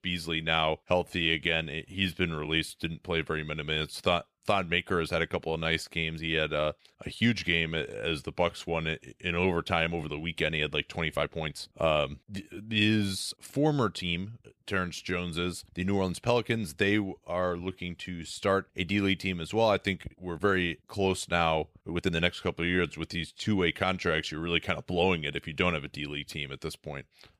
Beasley now healthy again, it, he's been released, didn't play very many minutes. Thought Thought Maker has had a couple of nice games. He had a, a huge game as the Bucks won it, in overtime over the weekend. He had like twenty five points. Um, th- his former team. Terrence Jones is. The New Orleans Pelicans, they are looking to start a D League team as well. I think we're very close now within the next couple of years with these two way contracts. You're really kind of blowing it if you don't have a D League team at this point.